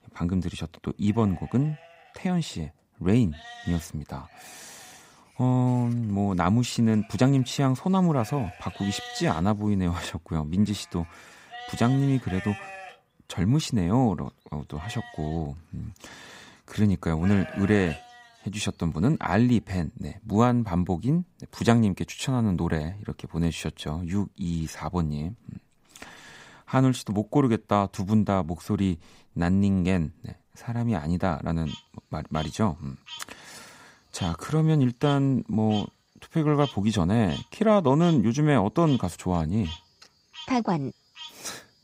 방금 들으셨던또 2번 곡은 태연 씨의 레인이었습니다. 어, 뭐 나무 씨는 부장님 취향 소나무라서 바꾸기 쉽지 않아 보이네요 하셨고요. 민지 씨도 부장님이 그래도 젊으시네요 라고도 하셨고 그러니까요 오늘 의뢰해주셨던 분은 알리벤 네. 무한반복인 부장님께 추천하는 노래 이렇게 보내주셨죠 624번님 한울씨도 못 고르겠다 두분다 목소리 낫닝겐 네. 사람이 아니다 라는 말, 말이죠 음. 자 그러면 일단 뭐 투표 결과 보기 전에 키라 너는 요즘에 어떤 가수 좋아하니 탈관